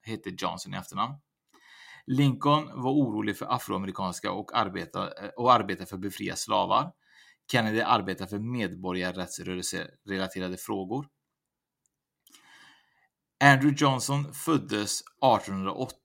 hette Johnson i efternamn. Lincoln var orolig för afroamerikanska och arbetade, och arbetade för att befria slavar. Kennedy arbetade för medborgarrättsrelaterade frågor. Andrew Johnson föddes